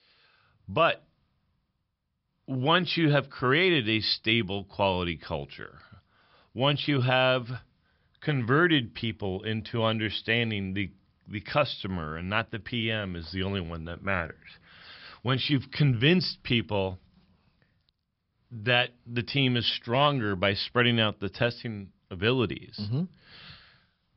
But once you have created a stable quality culture, once you have converted people into understanding the, the customer and not the PM is the only one that matters, once you've convinced people that the team is stronger by spreading out the testing abilities,